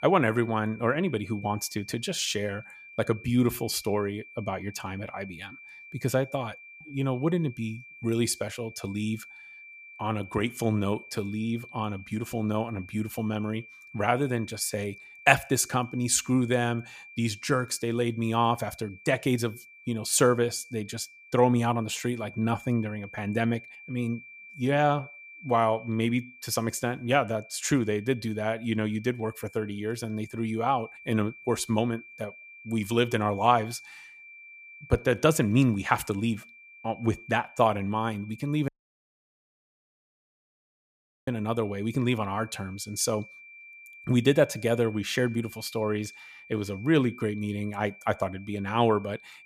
I want everyone or anybody who wants to to just share like a beautiful story about your time at IBM because I thought you know wouldn 't it be really special to leave on a grateful note to leave on a beautiful note and a beautiful memory, rather than just say, F this company, screw them. These jerks, they laid me off after decades of you know, service. They just throw me out on the street like nothing during a pandemic. I mean, yeah, while maybe to some extent, yeah, that's true. They did do that. You know, you did work for 30 years and they threw you out in a worst moment that we've lived in our lives. But that doesn't mean we have to leave with that thought in mind we can leave in another way we can leave on our terms and so we did that together we shared beautiful stories it was a really great meeting I, I thought it'd be an hour but